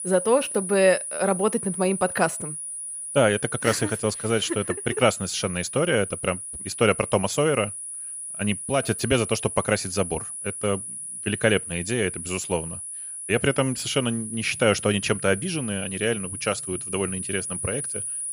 за то, чтобы работать над моим подкастом. Да, это как раз я хотел сказать, что это прекрасная совершенно история. Это прям история про Тома Сойера, они платят тебе за то, чтобы покрасить забор. Это великолепная идея, это безусловно. Я при этом совершенно не считаю, что они чем-то обижены, они реально участвуют в довольно интересном проекте,